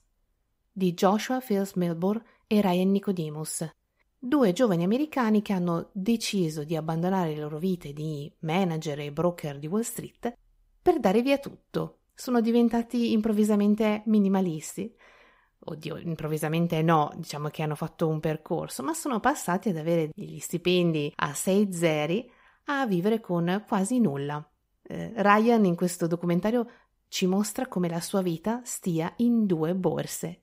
di Joshua Phil Milbourne e Ryan Nicodemus, due giovani americani che hanno deciso di abbandonare le loro vite di manager e broker di Wall Street per dare via tutto. Sono diventati improvvisamente minimalisti, oddio, improvvisamente no, diciamo che hanno fatto un percorso, ma sono passati ad avere degli stipendi a 6 zeri a vivere con quasi nulla. Ryan in questo documentario ci mostra come la sua vita stia in due borse,